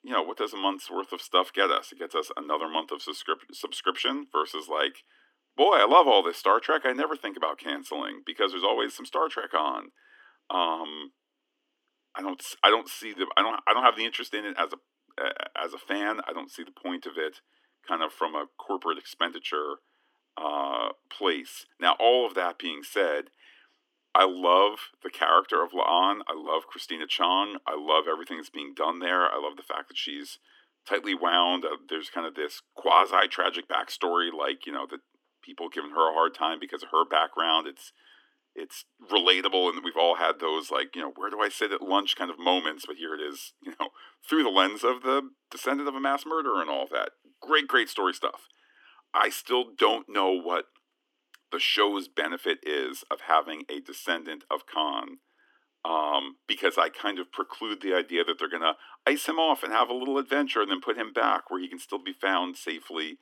you know what does a month's worth of stuff get us it gets us another month of subscrip- subscription versus like boy i love all this star trek i never think about canceling because there's always some star trek on um i don't i don't see the i don't i don't have the interest in it as a uh, as a fan i don't see the point of it kind of from a corporate expenditure uh place now all of that being said i love the character of laon i love christina chong i love everything that's being done there i love the fact that she's tightly wound uh, there's kind of this quasi-tragic backstory like you know that people are giving her a hard time because of her background it's, it's relatable and we've all had those like you know where do i sit at lunch kind of moments but here it is you know through the lens of the descendant of a mass murderer and all that great great story stuff i still don't know what the show's benefit is of having a descendant of khan um, because i kind of preclude the idea that they're going to ice him off and have a little adventure and then put him back where he can still be found safely